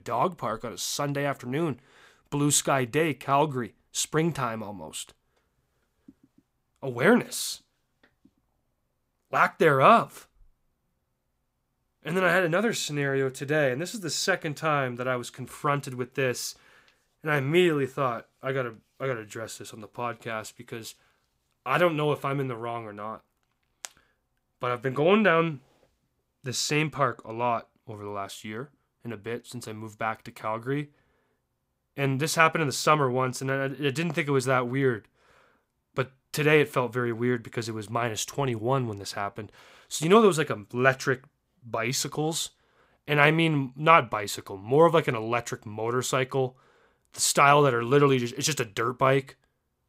dog park on a Sunday afternoon? Blue sky day, Calgary, springtime almost. Awareness. Lack thereof. And then I had another scenario today, and this is the second time that I was confronted with this. And I immediately thought, I gotta I gotta address this on the podcast because I don't know if I'm in the wrong or not. But I've been going down the same park a lot over the last year and a bit since i moved back to calgary and this happened in the summer once and i, I didn't think it was that weird but today it felt very weird because it was minus 21 when this happened so you know those like electric bicycles and i mean not bicycle more of like an electric motorcycle the style that are literally just it's just a dirt bike